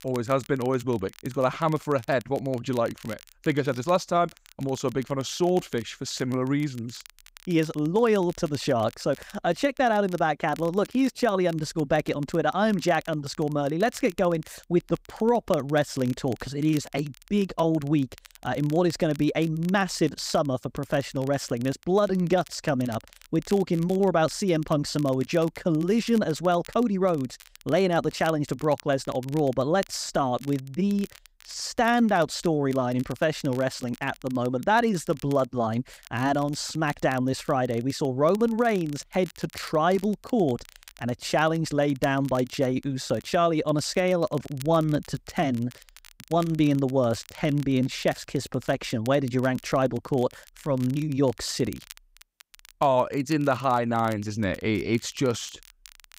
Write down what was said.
Always has been, always will be. He's got a hammer for a head. What more would you like from it? I think I said this last time. I'm also a big fan of swordfish for similar reasons he is loyal to the shark so uh, check that out in the back catalog look here's charlie underscore beckett on twitter i'm jack underscore Murley. let's get going with the proper wrestling talk because it is a big old week uh, in what is going to be a massive summer for professional wrestling there's blood and guts coming up we're talking more about cm punk samoa joe collision as well cody rhodes laying out the challenge to brock lesnar on raw but let's start with the standout storyline in professional wrestling at the moment that is the bloodline and on smackdown this friday we saw roman reigns head to tribal court and a challenge laid down by jay uso charlie on a scale of one to ten one being the worst ten being chef's kiss perfection where did you rank tribal court from new york city oh it's in the high nines isn't it it's just